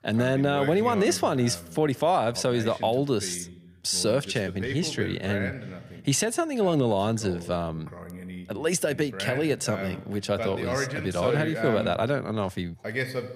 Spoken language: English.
And then uh, when he won this one, he's 45, so he's the oldest surf champ in history. And he said something along the lines of, um, "At least I beat Kelly at something," which I thought was a bit odd. How do you feel about that? I don't, I don't know if he,